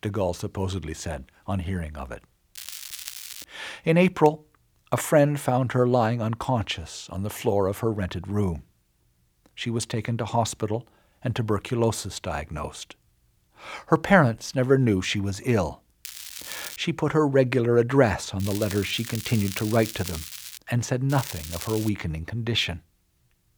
Gaulle supposedly said on hearing of it. In April, a friend found her lying unconscious on the floor of her rented room. She was taken to hospital and tuberculosis diagnosed. Her parents never knew she was ill. She put her regular address on the letters she continued to write to them and said nothing of her weakening condition.